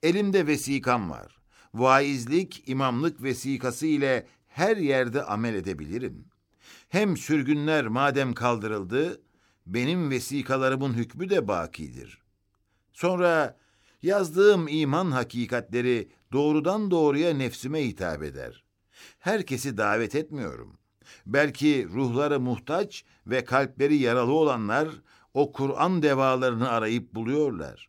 Elimde vesikam var. Vaizlik, imamlık vesikası ile her yerde amel edebilirim. Hem sürgünler madem kaldırıldı, benim vesikalarımın hükmü de bakidir. Sonra yazdığım iman hakikatleri doğrudan doğruya nefsime hitap eder. Herkesi davet etmiyorum. Belki ruhları muhtaç ve kalpleri yaralı olanlar o Kur'an devalarını arayıp buluyorlar.